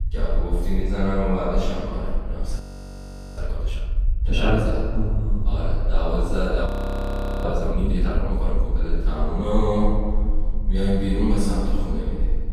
گپ و گفتی میزنم و بعدش هم آره میرم سر کار تا شب تا دو شب آره دوازده دوازده و نیم دیگه تقریبا ما کارمون کمپلت تمومه و میایم بیرون به سمت خونه میریم